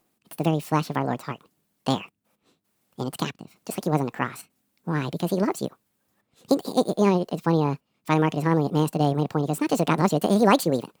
It's the very flesh of our Lord's heart there. And it's captive, just like he was on the cross. Why? Because he loves you. He, he, he, you know, it, it's funny. Uh, Father Mark at his homily at Mass today made a point. He goes, It's not just that God loves you, it's he likes you even.